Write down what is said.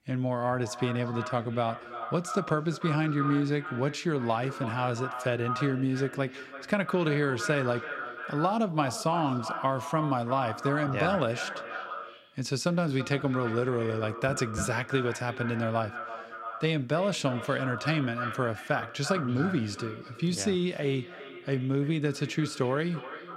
and more artists being able to talk about. What's the purpose behind your music? What's your life and how is it fed into your music? Like it's kind of cool to hear her say like a lot of my songs are from my life. they're embellished yeah. and so sometimes we take them real literally like that's exactly what's happened in their life. They embellish them for entertainment and for effect just like mm. movies do. If you yeah. see a a movie that's a true story,